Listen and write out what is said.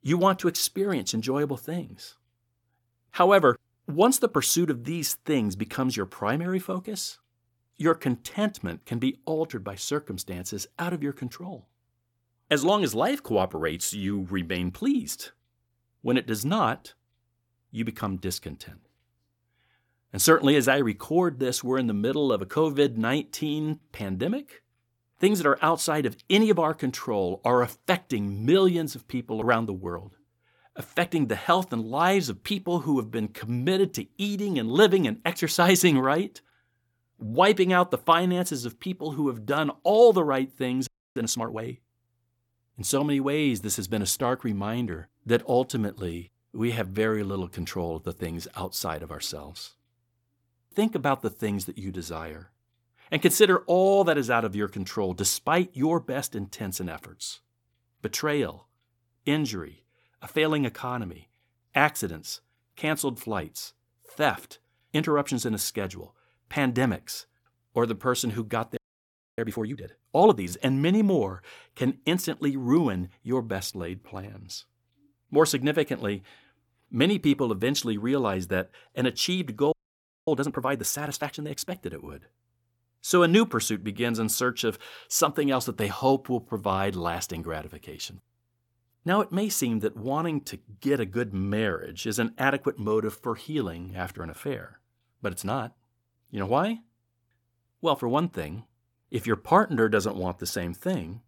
You want to experience enjoyable things. However, once the pursuit of these things becomes your primary focus, your contentment can be altered by circumstances out of your control. As long as life cooperates, you remain pleased. When it does not, you become discontent. And certainly, as I record this, we're in the middle of a COVID 19 pandemic. Things that are outside of any of our control are affecting millions of people around the world, affecting the health and lives of people who have been committed to eating and living and exercising right, wiping out the finances of people who have done all the right things in a smart way. In so many ways, this has been a stark reminder that ultimately, we have very little control of the things outside of ourselves. Think about the things that you desire and consider all that is out of your control despite your best intents and efforts. Betrayal, injury, a failing economy, accidents, canceled flights, theft, interruptions in a schedule, pandemics, or the person who got there before you did. All of these and many more can instantly ruin your best laid plans. More significantly, Many people eventually realize that an achieved goal doesn't provide the satisfaction they expected it would. So a new pursuit begins in search of something else that they hope will provide lasting gratification. Now, it may seem that wanting to get a good marriage is an adequate motive for healing after an affair, but it's not. You know why? Well, for one thing, if your partner doesn't want the same thing,